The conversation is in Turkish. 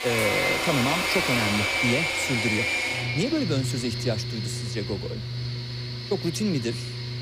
e, tanımam çok önemli diye sürdürüyor. Niye böyle bir ön söze ihtiyaç duydu sizce Gogol? Çok rutin midir?